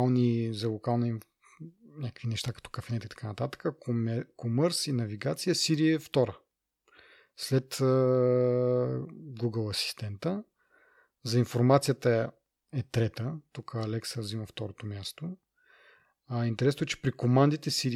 за локална информация някакви неща като кафенета и така нататък, комърс и навигация, Сирия е втора. След uh, Google асистента, за информацията е, е трета. Тук Алекса взима второто място. Uh, интересно е, че при командите